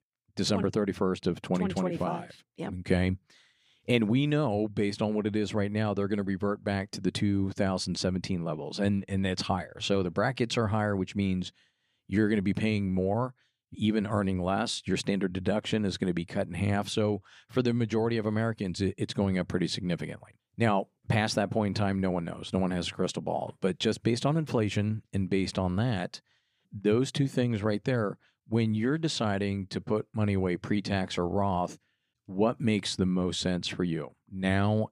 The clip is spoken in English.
December thirty first of twenty twenty five. Yeah. Okay. And we know based on what it is right now, they're going to revert back to the 2017 levels and, and it's higher. So the brackets are higher, which means you're going to be paying more, even earning less. Your standard deduction is going to be cut in half. So for the majority of Americans, it's going up pretty significantly. Now, past that point in time, no one knows. No one has a crystal ball. But just based on inflation and based on that, those two things right there, when you're deciding to put money away pre tax or Roth, what makes the most sense for you now